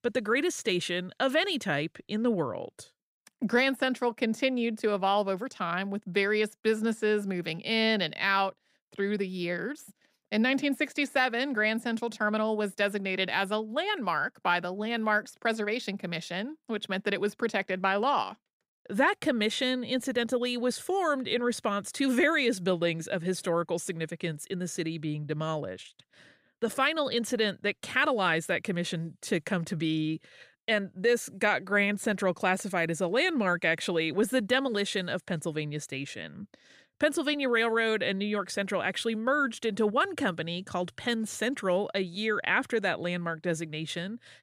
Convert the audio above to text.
but the greatest station of any type in the world. grand central continued to evolve over time with various businesses moving in and out through the years. In 1967, Grand Central Terminal was designated as a landmark by the Landmarks Preservation Commission, which meant that it was protected by law. That commission, incidentally, was formed in response to various buildings of historical significance in the city being demolished. The final incident that catalyzed that commission to come to be, and this got Grand Central classified as a landmark, actually, was the demolition of Pennsylvania Station. Pennsylvania Railroad and New York Central actually merged into one company called Penn Central a year after that landmark designation,